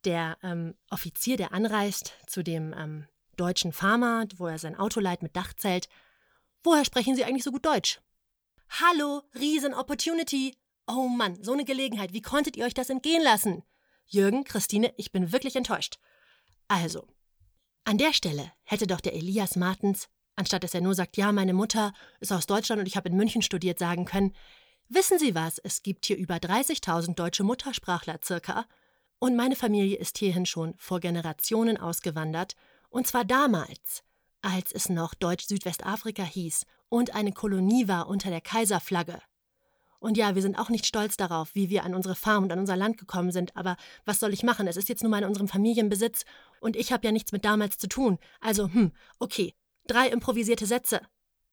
der ähm, Offizier, der anreist zu dem ähm, deutschen Farmer, wo er sein Auto leiht, mit mit Dachzelt, woher sprechen Sie eigentlich so gut Deutsch? Hallo, Riesen-Opportunity! Oh Mann, so eine Gelegenheit, wie konntet ihr euch das entgehen lassen? Jürgen, Christine, ich bin wirklich enttäuscht. Also, an der Stelle hätte doch der Elias Martens... Anstatt dass er nur sagt, ja, meine Mutter ist aus Deutschland und ich habe in München studiert, sagen können: Wissen Sie was? Es gibt hier über 30.000 deutsche Muttersprachler circa. Und meine Familie ist hierhin schon vor Generationen ausgewandert. Und zwar damals, als es noch Deutsch-Südwestafrika hieß und eine Kolonie war unter der Kaiserflagge. Und ja, wir sind auch nicht stolz darauf, wie wir an unsere Farm und an unser Land gekommen sind. Aber was soll ich machen? Es ist jetzt nur mal in unserem Familienbesitz und ich habe ja nichts mit damals zu tun. Also, hm, okay. Drei improvisierte Sätze.